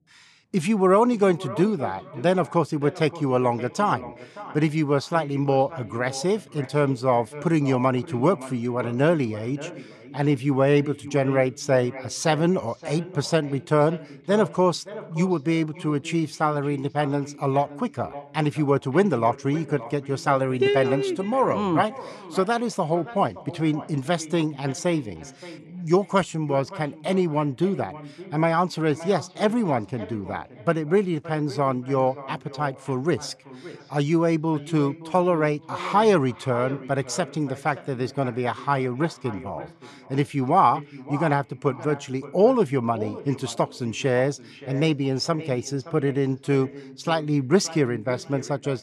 if you were only going to do that then of course it would take you a longer time but if you were slightly more aggressive in terms of putting your money to work for you at an early age and if you were able to generate say a 7 or 8% return then of course you would be able to achieve salary independence a lot quicker and if you were to win the lottery, you could get your salary Yay. dependence tomorrow, mm. right? So that is the whole point between investing and savings. Your question was can anyone do that? And my answer is yes, everyone can do that. But it really depends on your appetite for risk. Are you able to tolerate a higher return, but accepting the fact that there's going to be a higher risk involved? And if you are, you're going to have to put virtually all of your money into stocks and shares, and maybe in some cases put it into slightly riskier investments. Such as